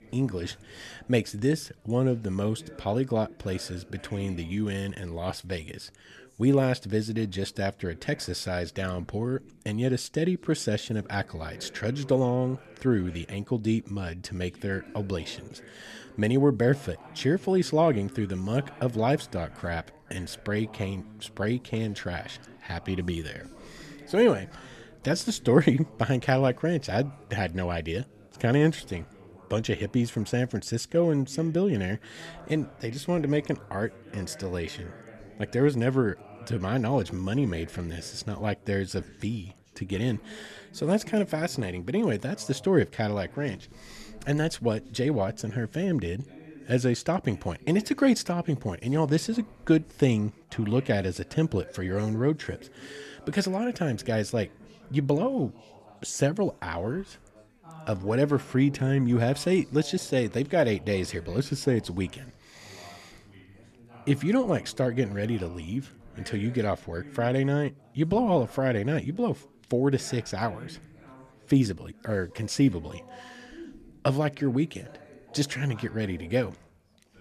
English makes this one of the most polyglot places between the UN and Las Vegas. We last visited just after a Texas-sized downpour, and yet a steady procession of acolytes trudged along through the ankle-deep mud to make their oblations. Many were barefoot, cheerfully slogging through the muck of livestock crap and spray can spray can trash, happy to be there. So anyway, that's the story behind Cadillac Ranch. I had no idea. It's kind of interesting. Bunch of hippies from San Francisco and some billionaire. And they just wanted to make an art installation. Like, there was never, to my knowledge, money made from this. It's not like there's a fee to get in. So that's kind of fascinating. But anyway, that's the story of Cadillac Ranch. And that's what Jay Watts and her fam did as a stopping point. And it's a great stopping point. And y'all, this is a good thing to look at as a template for your own road trips. Because a lot of times, guys, like, you blow several hours of whatever free time you have. Say, let's just say they've got eight days here, but let's just say it's a weekend. If you don't like start getting ready to leave until you get off work Friday night, you blow all of Friday night. You blow four to six hours, feasibly or conceivably, of like your weekend, just trying to get ready to go.